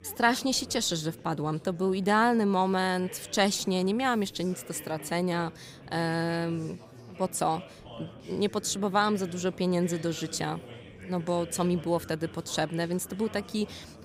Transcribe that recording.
strasznie się cieszę, że wpadłam. To był idealny moment, wcześniej nie miałam jeszcze nic do stracenia, e, bo co, nie potrzebowałam za dużo pieniędzy do życia. No, bo co mi było wtedy potrzebne? Więc to był taki